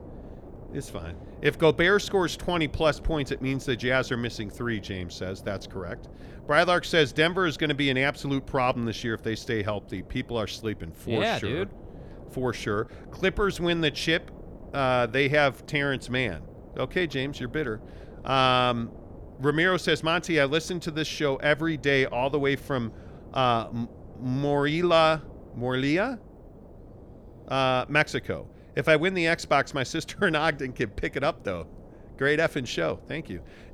It's fine. If Gobert scores 20-plus points, it means the Jazz are missing three, James says. That's correct. Brylark says, Denver is going to be an absolute problem this year if they stay healthy. People are sleeping for yeah, sure. Dude. For sure. Clippers win the chip. Uh, they have Terrence Mann. Okay, James, you're bitter. Um, Ramiro says, Monty, I listen to this show every day all the way from uh, M- Morilla, uh, Mexico. If I win the Xbox, my sister and Ogden can pick it up, though. Great effing show. Thank you.